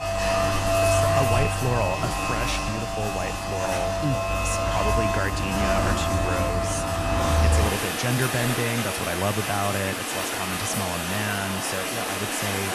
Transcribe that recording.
a white floral, a fresh, beautiful white floral, mm. probably gardenia or tuberose. It's a little bit gender bending. That's what I love about it. It's less common to smell on a man, so yeah, I would say